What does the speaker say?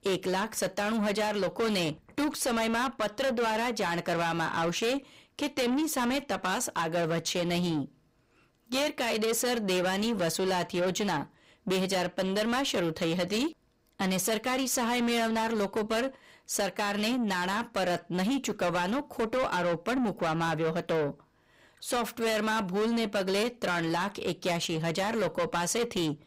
એક લાખ સત્તાણું હજાર લોકોને ટૂંક સમયમાં પત્ર દ્વારા જાણ કરવામાં આવશે કે તેમની સામે તપાસ આગળ વધશે નહીં ગેરકાયદેસર દેવાની વસુલાત યોજના બે હજાર પંદરમાં શરૂ થઈ હતી અને સરકારી સહાય મેળવનાર લોકો પર સરકારને નાણાં પરત નહીં ચૂકવવાનો ખોટો આરોપ પણ મૂકવામાં આવ્યો હતો સોફ્ટવેરમાં ભૂલને પગલે ત્રણ લાખ એક્યાસી હજાર લોકો પાસેથી